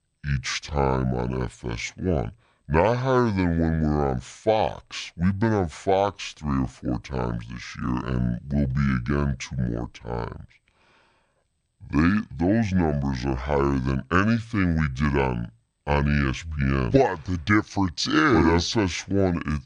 each time on FS1. Not higher than when we we're on Fox. We've been on Fox three or four times this year, and we'll be again two more times. They those numbers are higher than anything we did on on ESPN. But the difference is, but FS1. It,